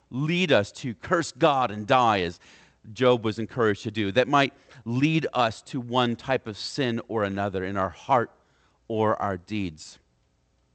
lead us to curse God and die, as Job was encouraged to do, that might lead us to one type of sin or another in our heart or our deeds.